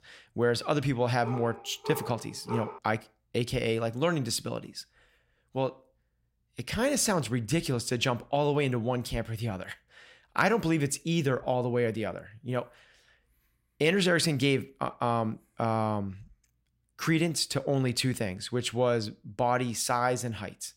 whereas other people have more difficulties, you know, I, AKA like learning disabilities. Well, it kind of sounds ridiculous to jump all the way into one camp or the other. I don't believe it's either all the way or the other. You know, Andrews Erickson gave um, um, credence to only two things, which was body size and height.